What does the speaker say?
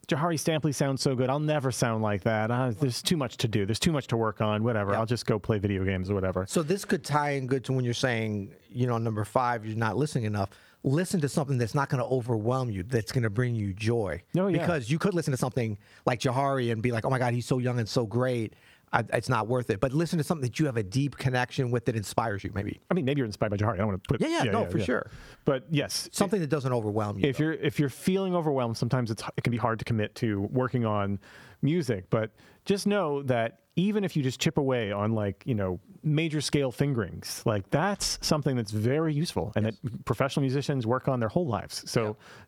Jahari stampley sounds so good. I'll never sound like that. Uh, there's too much to do. There's too much to work on, whatever. Yep. I'll just go play video games or whatever. So this could tie in good to when you're saying you know number five, you're not listening enough. Listen to something that's not going to overwhelm you that's going to bring you joy. Oh, yeah. because you could listen to something like Jahari and be like, oh my God, he's so young and so great. I, it's not worth it. but listen to something that you have a deep connection with that inspires you maybe. I mean, maybe you're inspired by Jahari. I don't want to put it yeah, yeah, yeah, no yeah, yeah. for sure. But yes. Something that doesn't overwhelm you. If though. you're if you're feeling overwhelmed, sometimes it's, it can be hard to commit to working on music. But just know that even if you just chip away on like, you know, major scale fingerings, like that's something that's very useful and yes. that professional musicians work on their whole lives. So yeah.